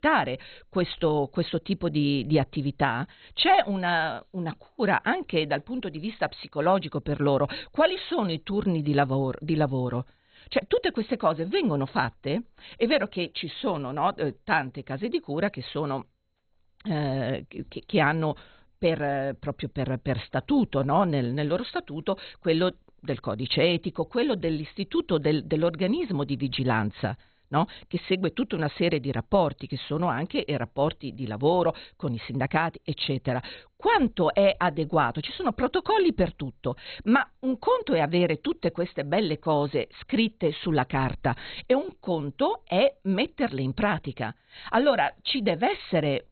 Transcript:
questo, questo tipo di, di attività, c'è una, una cura anche dal punto di vista psicologico per loro, quali sono i turni di lavoro, di lavoro? Cioè, tutte queste cose vengono fatte, è vero che ci sono no, tante case di cura che sono eh, che, che hanno per, eh, proprio per, per statuto, no? nel, nel loro statuto, quello del codice etico, quello dell'istituto, del, dell'organismo di vigilanza. No? che segue tutta una serie di rapporti, che sono anche i rapporti di lavoro con i sindacati, eccetera. Quanto è adeguato? Ci sono protocolli per tutto, ma un conto è avere tutte queste belle cose scritte sulla carta e un conto è metterle in pratica. Allora ci deve essere